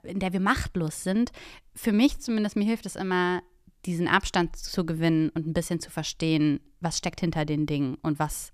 in der wir machtlos sind. Für mich zumindest, mir hilft es immer, diesen Abstand zu gewinnen und ein bisschen zu verstehen, was steckt hinter den Dingen und was